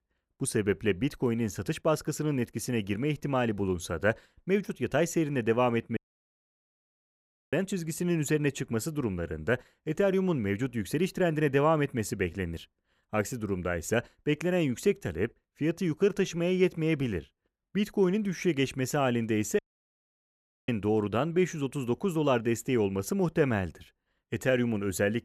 Bu sebeple Bitcoin'in satış baskısının etkisine girme ihtimali bulunsa da mevcut yatay seyrine devam etmesi trend çizgisinin üzerine çıkması durumlarında Ethereum'un mevcut yükseliş trendine devam etmesi beklenir. Aksi durumda ise beklenen yüksek talep fiyatı yukarı taşımaya yetmeyebilir. Bitcoin'in düşüşe geçmesi halinde ise hedefinin doğrudan 539 dolar desteği olması muhtemeldir. Ethereum'un